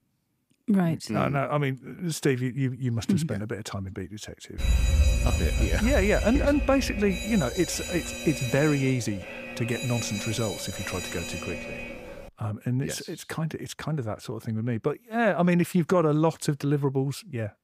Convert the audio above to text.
Right. No, no, I mean, Steve, you, you must have spent yeah. a bit of time in beat detective, um, a bit. Yeah. Uh, yeah. Yeah. And and basically, you know, it's it's it's very easy to get nonsense results if you try to go too quickly. Um, and it's yes. it's kind of it's kind of that sort of thing with me. But yeah, I mean, if you've got a lot of deliverables, yeah,